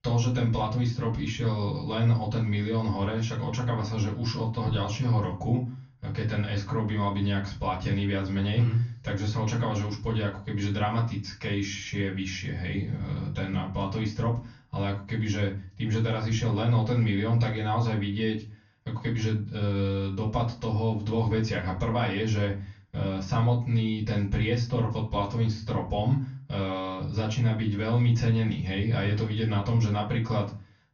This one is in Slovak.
to, že ten platový strop išiel len o ten milión hore, však očakáva sa, že už od toho ďalšieho roku keď ten escrow by mal byť nejak splatený viac menej, mm-hmm. takže sa očakáva, že už pôjde ako kebyže dramatickejšie vyššie, hej, ten platový strop, ale ako že tým, že teraz išiel len o ten milión, tak je naozaj vidieť ako kebyže dopad toho v dvoch veciach. A prvá je, že samotný ten priestor pod platovým stropom začína byť veľmi cenený, hej, a mm-hmm. je to vidieť na tom, že napríklad